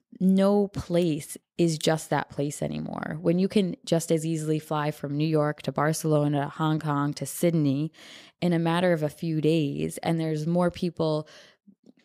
no place is just that place anymore when you can just as easily fly from new york to barcelona hong kong to sydney in a matter of a few days and there's more people